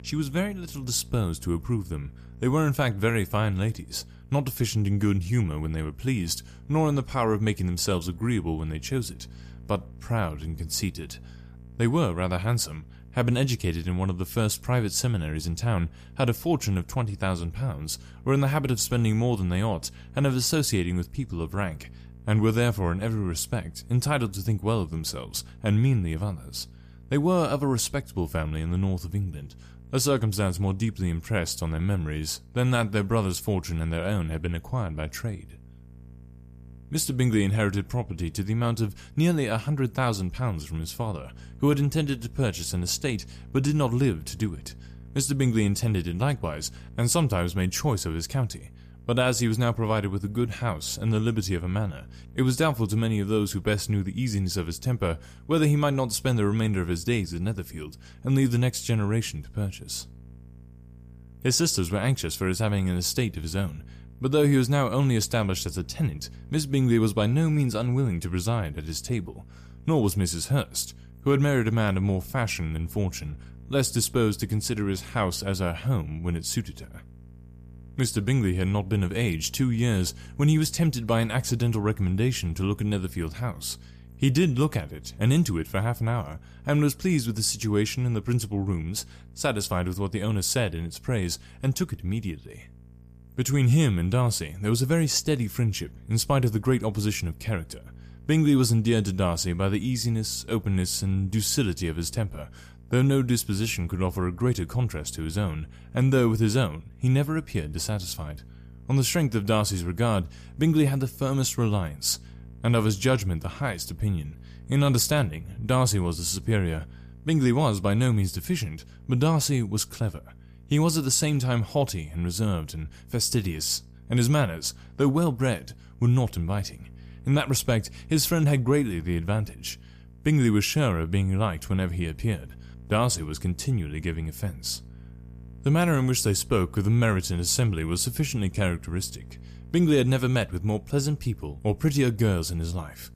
she was very little disposed to approve them. They were in fact very fine ladies, not deficient in good-humour when they were pleased, nor in the power of making themselves agreeable when they chose it, but proud and conceited. They were rather handsome, had been educated in one of the first private seminaries in town, had a fortune of twenty thousand pounds, were in the habit of spending more than they ought, and of associating with people of rank, and were therefore in every respect entitled to think well of themselves and meanly of others. They were of a respectable family in the north of England, a circumstance more deeply impressed on their memories than that their brother's fortune and their own had been acquired by trade mr Bingley inherited property to the amount of nearly a hundred thousand pounds from his father, who had intended to purchase an estate, but did not live to do it. Mr Bingley intended it likewise, and sometimes made choice of his county, but as he was now provided with a good house and the liberty of a manor, it was doubtful to many of those who best knew the easiness of his temper whether he might not spend the remainder of his days in Netherfield and leave the next generation to purchase. His sisters were anxious for his having an estate of his own, but though he was now only established as a tenant, Miss Bingley was by no means unwilling to preside at his table, nor was Mrs. Hurst, who had married a man of more fashion than fortune, less disposed to consider his house as her home when it suited her. Mr. Bingley had not been of age two years when he was tempted by an accidental recommendation to look at Netherfield House. He did look at it, and into it, for half an hour, and was pleased with the situation in the principal rooms, satisfied with what the owner said in its praise, and took it immediately.' Between him and Darcy there was a very steady friendship in spite of the great opposition of character Bingley was endeared to Darcy by the easiness openness and docility of his temper though no disposition could offer a greater contrast to his own and though with his own he never appeared dissatisfied on the strength of Darcy's regard Bingley had the firmest reliance and of his judgment the highest opinion in understanding Darcy was the superior Bingley was by no means deficient but Darcy was clever he was at the same time haughty and reserved and fastidious, and his manners, though well-bred, were not inviting. In that respect, his friend had greatly the advantage. Bingley was sure of being liked whenever he appeared. Darcy was continually giving offence. The manner in which they spoke of the Meryton assembly was sufficiently characteristic. Bingley had never met with more pleasant people or prettier girls in his life.